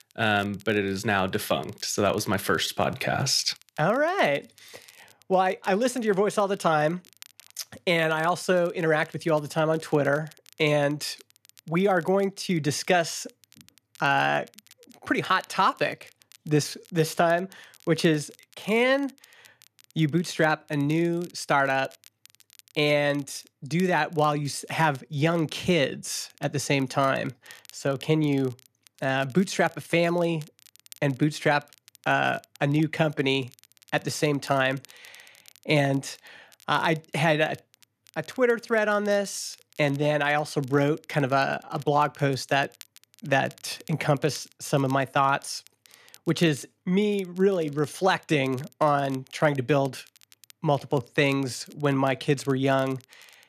um, but it is now defunct. So that was my first podcast. All right. Well I, I listen to your voice all the time and I also interact with you all the time on Twitter. and we are going to discuss a pretty hot topic this this time, which is can you bootstrap a new startup, and do that while you have young kids at the same time. So, can you uh, bootstrap a family and bootstrap uh, a new company at the same time? And uh, I had a, a Twitter thread on this, and then I also wrote kind of a, a blog post that that encompassed some of my thoughts, which is me really reflecting on trying to build. Multiple things when my kids were young,